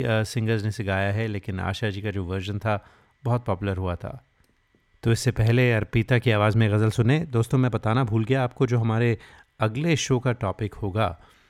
singers ने इसे गाया है लेकिन आशा जी का जो वर्जन था बहुत पॉपुलर हुआ था तो इससे पहले अर्पिता की आवाज़ में गज़ल सुने दोस्तों मैं बताना भूल गया आपको जो हमारे अगले शो का टॉपिक होगा